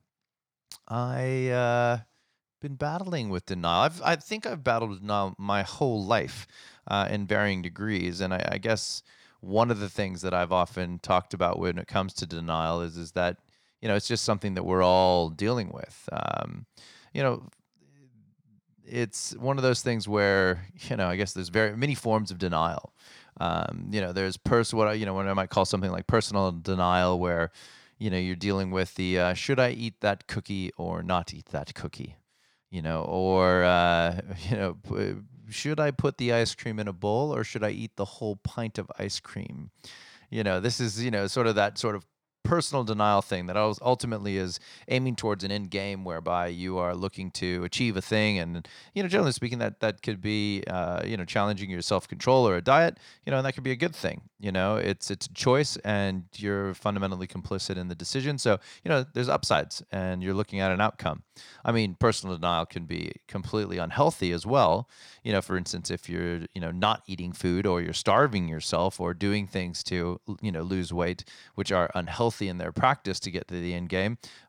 I've uh, been battling with denial. I've, I think I've battled with denial my whole life, uh, in varying degrees. And I, I guess one of the things that I've often talked about when it comes to denial is is that you know it's just something that we're all dealing with. Um, you know, it's one of those things where you know I guess there's very many forms of denial. Um, you know, there's pers- what I, you know what I might call something like personal denial where you know, you're dealing with the uh, should I eat that cookie or not eat that cookie, you know, or uh, you know, p- should I put the ice cream in a bowl or should I eat the whole pint of ice cream, you know. This is you know, sort of that sort of personal denial thing that ultimately is aiming towards an end game whereby you are looking to achieve a thing, and you know, generally speaking, that that could be uh, you know, challenging your self control or a diet, you know, and that could be a good thing you know it's it's a choice and you're fundamentally complicit in the decision so you know there's upsides and you're looking at an outcome i mean personal denial can be completely unhealthy as well you know for instance if you're you know not eating food or you're starving yourself or doing things to you know lose weight which are unhealthy in their practice to get to the end game